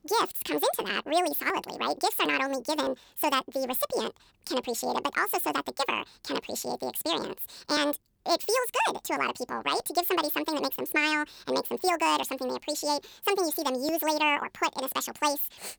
gifts comes into that really solidly, right? Gifts are not only given so that the recipient. Can appreciate it, but also so that the giver can appreciate the experience. And it feels good to a lot of people, right? To give somebody something that makes them smile and makes them feel good or something they appreciate, something you see them use later or put in a special place